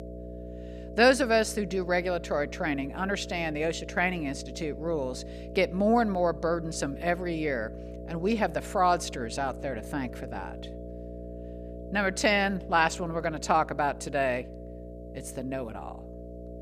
Those of us who do regulatory training understand the OSHA Training Institute rules get more and more burdensome every year, and we have the fraudsters out there to thank for that. Number 10, last one we're going to talk about today, it's the know it all.